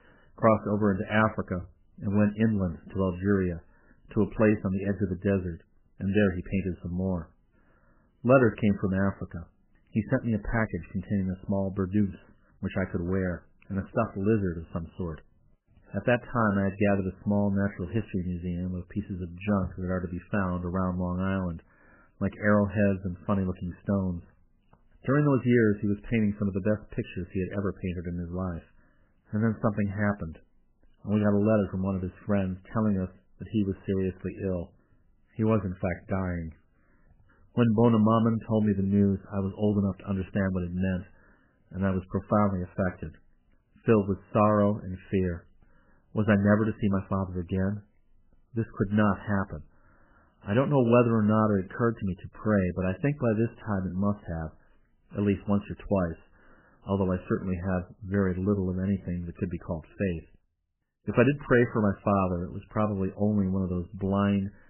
crossed over into Africa and went inland to Algeria, to a place on the edge of the desert, and there he painted some more. Letters came from Africa. He sent me a package containing a small burdus, which I could wear, and a stuffed lizard of some sort. At that time I had gathered a small natural history museum of pieces of junk that are to be found around Long Island, like arrowheads and funny looking stones. During those years he was painting some of the best pictures he had ever painted in his life, and then something happened, and we got a letter from one of his friends telling us that he was seriously ill. He was in fact dying. When Bonamaman told me the news I was old enough to understand what it meant, and I was profoundly affected, filled with sorrow and fear. Was I never to see my father again? This could not happen. I don't know whether or not it occurred to me to pray, but I think by this time it must have. At least once or twice, although I certainly had very little of anything that could be called faith. If I did pray for my father, it was probably only one of those blind,